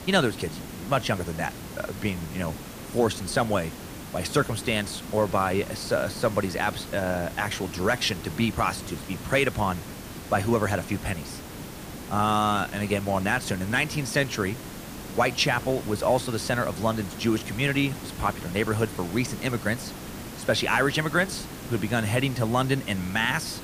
you know there was kids much younger than that uh, being, you know, forced in some way by circumstance or by uh, somebody's abs- uh, actual direction to be prostitutes, be preyed upon. By whoever had a few pennies. Uh, and again, more on that soon. In the 19th century, Whitechapel was also the center of London's Jewish community. It was a popular neighborhood for recent immigrants, especially Irish immigrants who had begun heading to London en masse